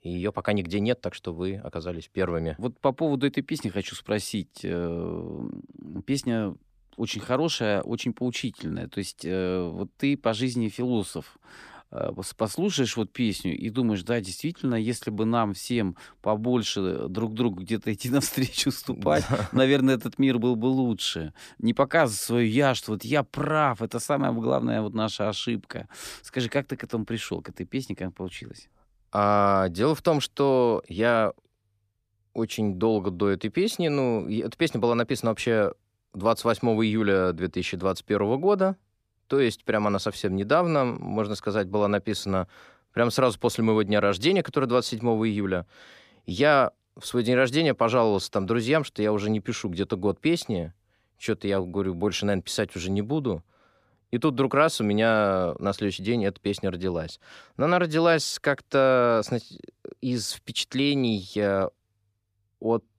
И ее пока нигде нет, так что вы оказались первыми. Вот по поводу этой песни хочу спросить. Песня очень хорошая, очень поучительная. То есть вот ты по жизни философ послушаешь вот песню и думаешь, да, действительно, если бы нам всем побольше друг другу где-то идти навстречу вступать, да. наверное, этот мир был бы лучше. Не показывать свою я, что вот я прав, это самая главная вот наша ошибка. Скажи, как ты к этому пришел, к этой песне, как получилось? А, дело в том, что я очень долго до этой песни, ну, эта песня была написана вообще 28 июля 2021 года, то есть прямо она совсем недавно, можно сказать, была написана прямо сразу после моего дня рождения, который 27 июля. Я в свой день рождения пожаловался там друзьям, что я уже не пишу где-то год песни, что-то я говорю, больше, наверное, писать уже не буду. И тут вдруг раз у меня на следующий день эта песня родилась. Но она родилась как-то значит, из впечатлений от